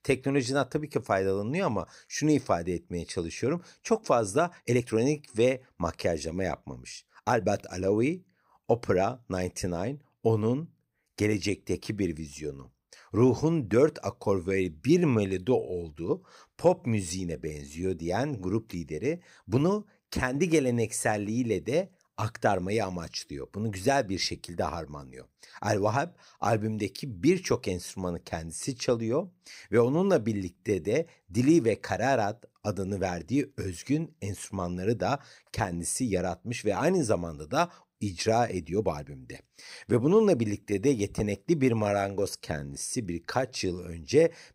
Teknolojiden tabii ki faydalanıyor ama şunu ifade etmeye çalışıyorum. Çok fazla elektronik ve makyajlama yapmamış. Albert Alawi, Opera 99, onun gelecekteki bir vizyonu. Ruhun dört akor ve bir melodi olduğu pop müziğine benziyor diyen grup lideri bunu kendi gelenekselliğiyle de aktarmayı amaçlıyor. Bunu güzel bir şekilde harmanlıyor. El Wahab albümdeki birçok enstrümanı kendisi çalıyor ve onunla birlikte de Dili ve Kararat adını verdiği özgün enstrümanları da kendisi yaratmış ve aynı zamanda da icra ediyor bu albümde. Ve bununla birlikte de yetenekli bir marangoz kendisi birkaç yıl önce